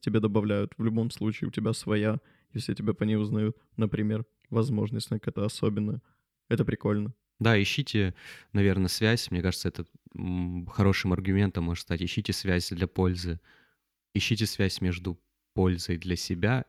тебе добавляют в любом случае у тебя своя если тебя по ней узнают например возможность на это особенно это прикольно да ищите наверное связь мне кажется это хорошим аргументом может стать ищите связь для пользы ищите связь между пользой для себя